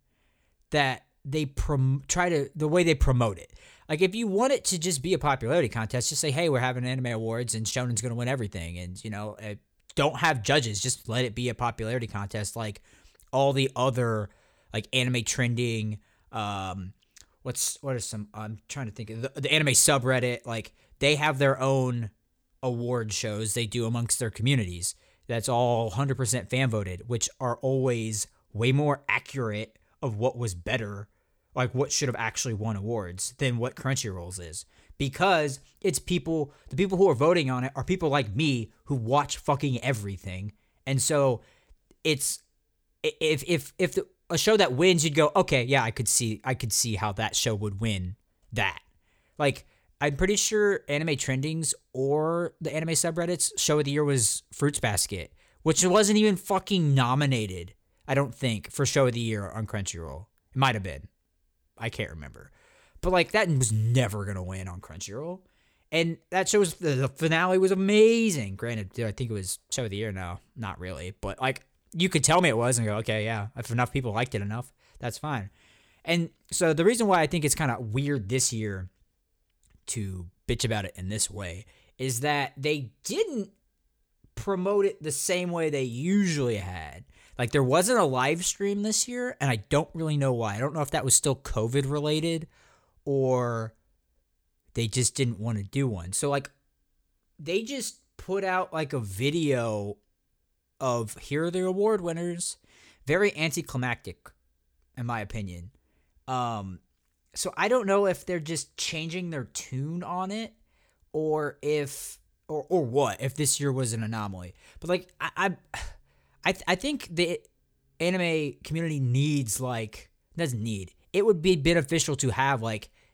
that they prom- try to the way they promote it. Like if you want it to just be a popularity contest, just say, hey, we're having anime awards, and Shonen's gonna win everything, and you know. It, don't have judges, just let it be a popularity contest like all the other like anime trending um what's what are some I'm trying to think of the, the anime subreddit like they have their own award shows they do amongst their communities. That's all 100% fan voted, which are always way more accurate of what was better like what should have actually won awards than what Crunchyroll's is. Because it's people, the people who are voting on it are people like me who watch fucking everything, and so it's if if if the, a show that wins, you'd go, okay, yeah, I could see I could see how that show would win that. Like I'm pretty sure Anime Trendings or the Anime Subreddits Show of the Year was Fruits Basket, which wasn't even fucking nominated, I don't think, for Show of the Year on Crunchyroll. It might have been, I can't remember. But like that was never gonna win on Crunchyroll, and that show's the finale was amazing. Granted, dude, I think it was show of the year. No, not really. But like you could tell me it was, and go, okay, yeah. If enough people liked it enough, that's fine. And so the reason why I think it's kind of weird this year to bitch about it in this way is that they didn't promote it the same way they usually had. Like there wasn't a live stream this year, and I don't really know why. I don't know if that was still COVID related or they just didn't want to do one so like they just put out like a video of here are the award winners very anticlimactic in my opinion um so i don't know if they're just changing their tune on it or if or, or what if this year was an anomaly but like i i, I, th- I think the anime community needs like doesn't need it would be beneficial to have, like,